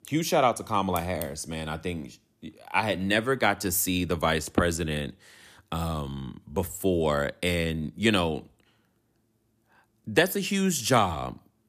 huge shout out to kamala harris man i think i had never got to see the vice president um, before and you know that's a huge job